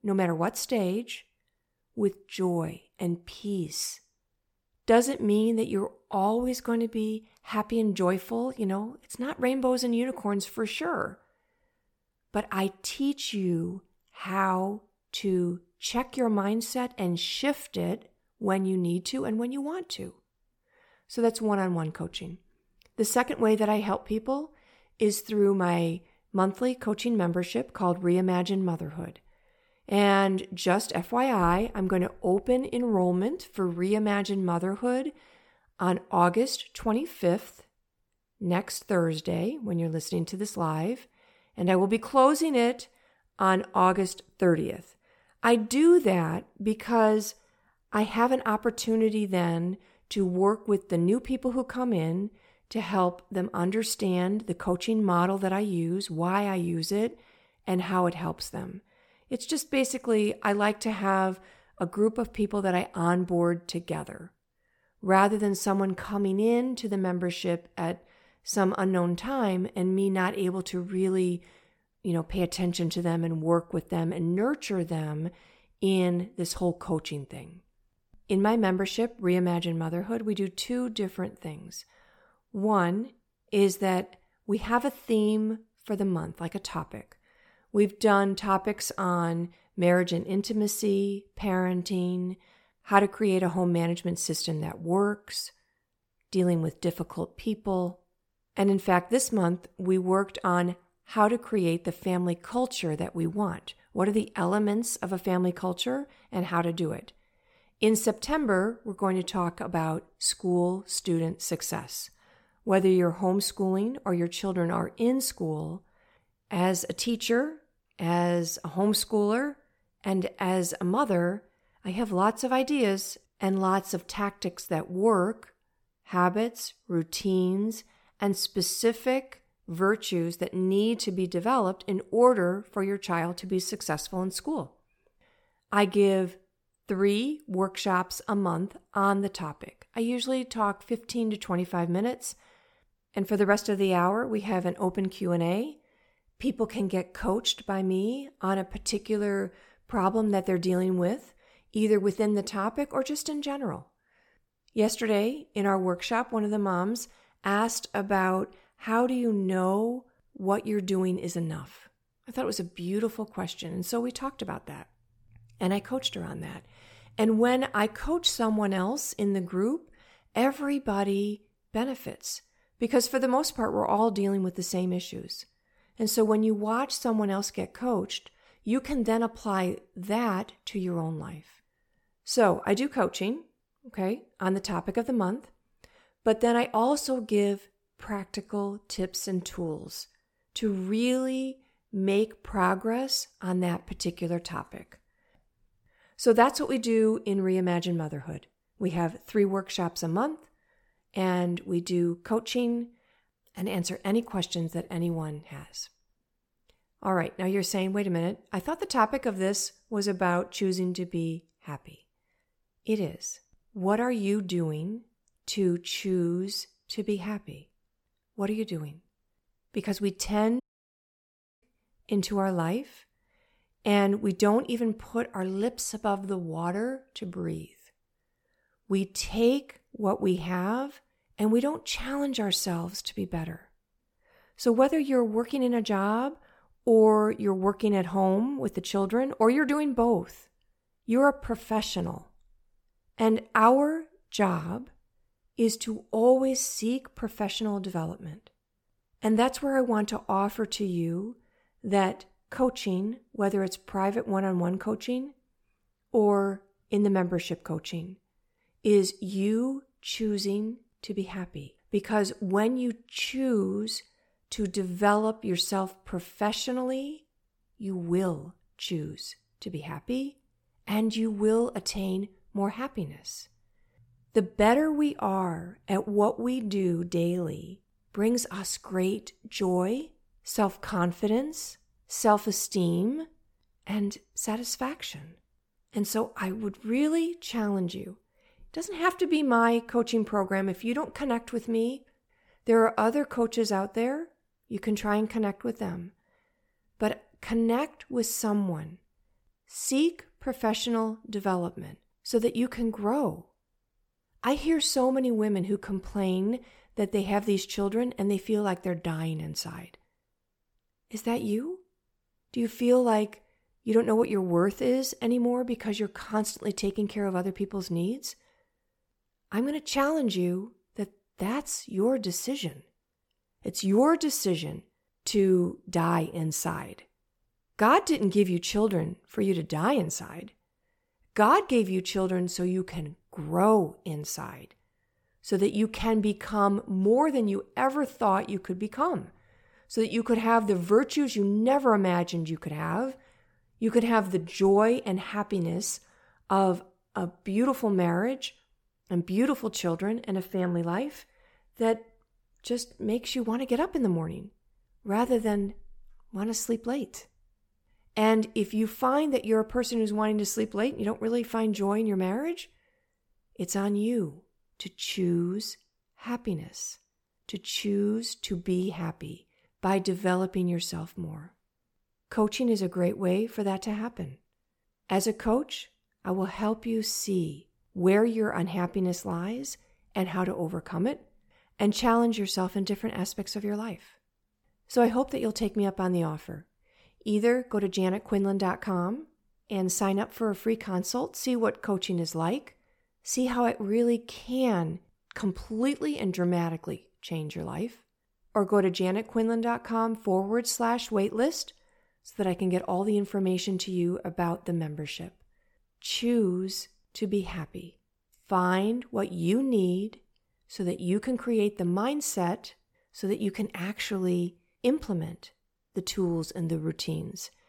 no matter what stage with joy and peace doesn't mean that you're always going to be happy and joyful you know it's not rainbows and unicorns for sure but i teach you how to check your mindset and shift it when you need to and when you want to. So that's one on one coaching. The second way that I help people is through my monthly coaching membership called Reimagine Motherhood. And just FYI, I'm going to open enrollment for Reimagine Motherhood on August 25th, next Thursday, when you're listening to this live. And I will be closing it on August 30th. I do that because I have an opportunity then to work with the new people who come in to help them understand the coaching model that I use, why I use it, and how it helps them. It's just basically I like to have a group of people that I onboard together rather than someone coming in to the membership at some unknown time and me not able to really you know, pay attention to them and work with them and nurture them in this whole coaching thing. In my membership, Reimagine Motherhood, we do two different things. One is that we have a theme for the month, like a topic. We've done topics on marriage and intimacy, parenting, how to create a home management system that works, dealing with difficult people. And in fact, this month we worked on how to create the family culture that we want. What are the elements of a family culture and how to do it? In September, we're going to talk about school student success. Whether you're homeschooling or your children are in school, as a teacher, as a homeschooler, and as a mother, I have lots of ideas and lots of tactics that work, habits, routines, and specific. Virtues that need to be developed in order for your child to be successful in school. I give three workshops a month on the topic. I usually talk 15 to 25 minutes, and for the rest of the hour, we have an open QA. People can get coached by me on a particular problem that they're dealing with, either within the topic or just in general. Yesterday in our workshop, one of the moms asked about. How do you know what you're doing is enough? I thought it was a beautiful question. And so we talked about that. And I coached her on that. And when I coach someone else in the group, everybody benefits because for the most part, we're all dealing with the same issues. And so when you watch someone else get coached, you can then apply that to your own life. So I do coaching, okay, on the topic of the month, but then I also give. Practical tips and tools to really make progress on that particular topic. So that's what we do in Reimagine Motherhood. We have three workshops a month and we do coaching and answer any questions that anyone has. All right, now you're saying, wait a minute, I thought the topic of this was about choosing to be happy. It is. What are you doing to choose to be happy? What are you doing? Because we tend into our life and we don't even put our lips above the water to breathe. We take what we have and we don't challenge ourselves to be better. So, whether you're working in a job or you're working at home with the children or you're doing both, you're a professional. And our job is to always seek professional development and that's where i want to offer to you that coaching whether it's private one-on-one coaching or in the membership coaching is you choosing to be happy because when you choose to develop yourself professionally you will choose to be happy and you will attain more happiness the better we are at what we do daily brings us great joy, self confidence, self esteem, and satisfaction. And so I would really challenge you. It doesn't have to be my coaching program. If you don't connect with me, there are other coaches out there. You can try and connect with them. But connect with someone, seek professional development so that you can grow. I hear so many women who complain that they have these children and they feel like they're dying inside. Is that you? Do you feel like you don't know what your worth is anymore because you're constantly taking care of other people's needs? I'm going to challenge you that that's your decision. It's your decision to die inside. God didn't give you children for you to die inside, God gave you children so you can. Grow inside so that you can become more than you ever thought you could become, so that you could have the virtues you never imagined you could have. You could have the joy and happiness of a beautiful marriage and beautiful children and a family life that just makes you want to get up in the morning rather than want to sleep late. And if you find that you're a person who's wanting to sleep late and you don't really find joy in your marriage, it's on you to choose happiness, to choose to be happy by developing yourself more. Coaching is a great way for that to happen. As a coach, I will help you see where your unhappiness lies and how to overcome it and challenge yourself in different aspects of your life. So I hope that you'll take me up on the offer. Either go to janetquinlan.com and sign up for a free consult, see what coaching is like. See how it really can completely and dramatically change your life. Or go to janetquinlan.com forward slash waitlist so that I can get all the information to you about the membership. Choose to be happy. Find what you need so that you can create the mindset so that you can actually implement the tools and the routines.